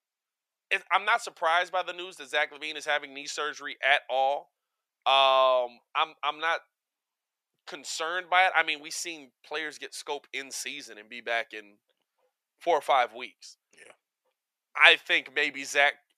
it, I'm not surprised by the news that Zach Levine is having knee surgery at all. Um I'm I'm not concerned by it. I mean, we've seen players get scoped in season and be back in four or five weeks. Yeah. I think maybe Zach